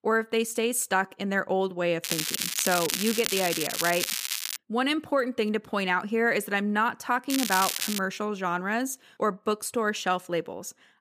or if they stay stuck in their old way of thinking. So, you get the idea, right? One important thing to point out here is that I'm not talking about commercial genres or bookstore shelf labels.